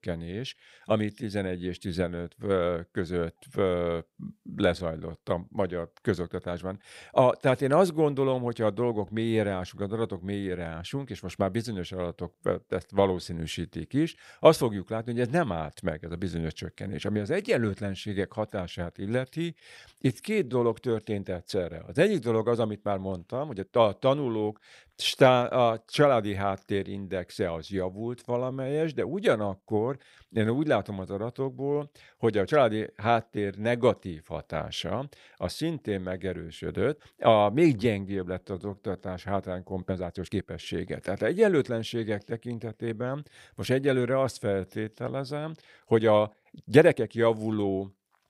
amit 11 és 15 között lezajlott a magyar közoktatásban. tehát én azt gondolom, hogy a dolgok mélyére ásunk, az adatok mélyére ásunk, és most már bizonyos adatok ezt valószínűsítik is, azt fogjuk látni, hogy ez nem állt meg, ez a bizonyos csökkenés. Ami az egyenlőtlenségek hatását illeti, itt két dolog történt egyszerre. Az egyik dolog az, amit már mondtam, hogy a tanulók a családi háttérindexe az javult valamelyes, de ugyanakkor én úgy látom az adatokból, hogy a családi háttér negatív hatása a szintén megerősödött, a még gyengébb lett az oktatás hátrán kompenzációs képessége. Tehát egyenlőtlenségek tekintetében most egyelőre azt feltételezem, hogy a gyerekek javuló